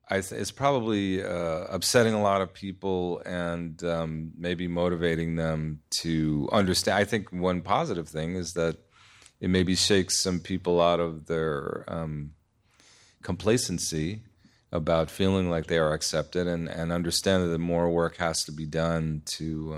I th- it's probably uh, upsetting a lot of people and um, maybe motivating them to understand I think one positive thing is that it maybe shakes some people out of their um, complacency about feeling like they are accepted and, and understand that more work has to be done to